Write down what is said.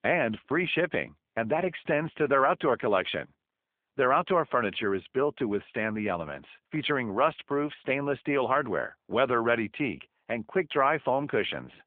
and free shipping, and that extends to their outdoor collection. Their outdoor furniture is built to withstand the elements, featuring rust-proof stainless steel hardware, weather-ready teak, and quick-dry foam cushions.